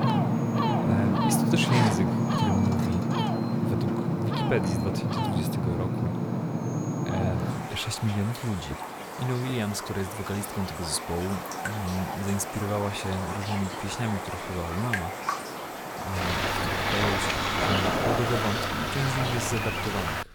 Jest to też język, którym mówi. Według Wikipedii z 2020 roku e, 6 milionów ludzi. Ino Williams, która jest wokalistką tego zespołu, m, zainspirowała się różnymi pieśniami, które śpiewała jej mama, e, w których pojawiają się różne ludowe wątki i część z nich jest zadaptowanych